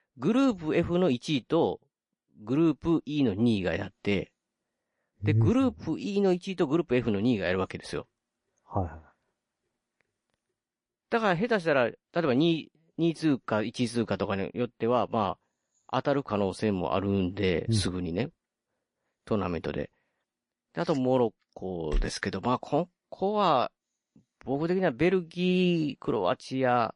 グループ F の1位とグループ E の2位がやって、で、グループ E の1位とグループ F の2位がやるわけですよ。はい。だから下手したら、例えば2、2通か1通かとかによっては、まあ、当たる可能性もあるんで、すぐにね。うん、トーナメントで。であと、モロッコですけど、まあ、ここは、僕的にはベルギー、クロアチア